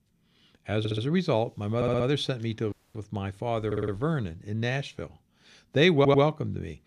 as a result, my mother sent me to with my father vernon in nashville. they welcomed me,